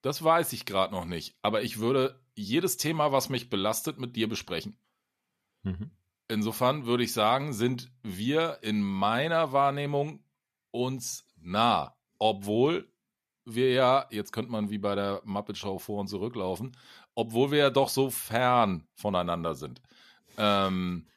das weiß ich gerade noch nicht. Aber ich würde jedes Thema, was mich belastet, mit dir besprechen. Mhm. Insofern würde ich sagen, sind wir in meiner Wahrnehmung uns nah. Obwohl wir ja, jetzt könnte man wie bei der Muppet Show vor und zurücklaufen, obwohl wir ja doch so fern voneinander sind. Ähm,